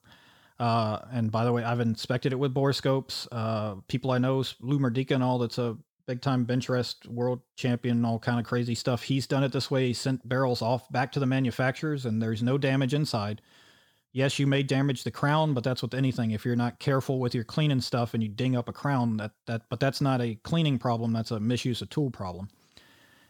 Uh, and by the way, I've inspected it with bore scopes. Uh people I know, Lumer Merdika and all that's a big time bench rest world champion, all kind of crazy stuff. He's done it this way. He sent barrels off back to the manufacturers and there's no damage inside. Yes, you may damage the crown, but that's with anything. If you're not careful with your cleaning stuff and you ding up a crown, that, that but that's not a cleaning problem, that's a misuse of tool problem.